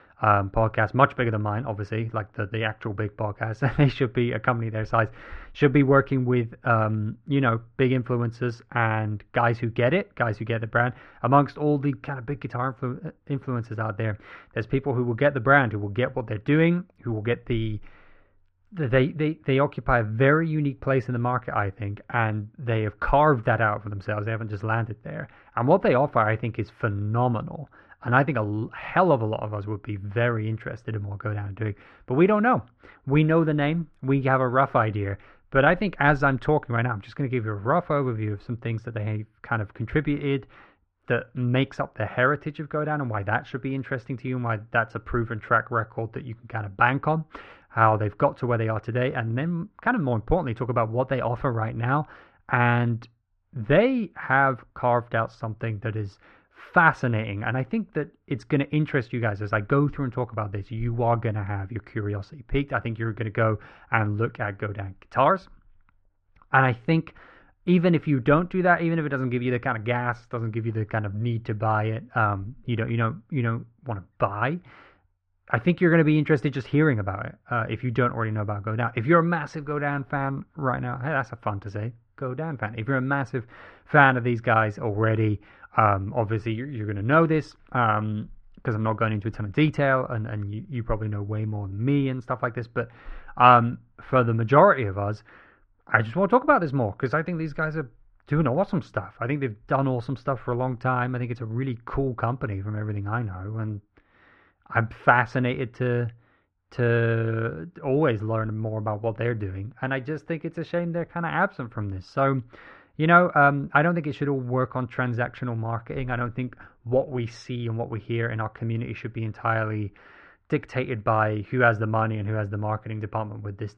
um, podcast much bigger than mine, obviously. Like the the actual big podcast, they should be a company their size, should be working with um, you know, big influencers and guys who get it, guys who get the brand amongst all the kind of big guitar influ- influencers out there. There's people who will get the brand, who will get what they're doing, who will get the they they They occupy a very unique place in the market, I think, and they have carved that out for themselves. They haven't just landed there, and what they offer, I think, is phenomenal, and I think a hell of a lot of us would be very interested in what we'll go down and doing, but we don't know. We know the name, we have a rough idea, but I think as I'm talking right now, I'm just going to give you a rough overview of some things that they have kind of contributed. That makes up the heritage of Godan and why that should be interesting to you, and why that's a proven track record that you can kind of bank on, how they've got to where they are today, and then kind of more importantly, talk about what they offer right now. And they have carved out something that is fascinating. And I think that it's going to interest you guys as I go through and talk about this. You are going to have your curiosity peaked. I think you're going to go and look at Godan guitars. And I think. Even if you don't do that, even if it doesn't give you the kind of gas, doesn't give you the kind of need to buy it, um, you don't, you don't, you don't want to buy. I think you're going to be interested just hearing about it uh, if you don't already know about Go Down. If you're a massive Go Down fan right now, hey, that's a fun to say, Go Down fan. If you're a massive fan of these guys already, um, obviously you're, you're going to know this because um, I'm not going into a ton of detail, and and you, you probably know way more than me and stuff like this. But um, for the majority of us. I just want to talk about this more because I think these guys are doing awesome stuff. I think they've done awesome stuff for a long time. I think it's a really cool company from everything I know, and I'm fascinated to to always learn more about what they're doing. And I just think it's a shame they're kind of absent from this. So, you know, um, I don't think it should all work on transactional marketing. I don't think what we see and what we hear in our community should be entirely dictated by who has the money and who has the marketing department with this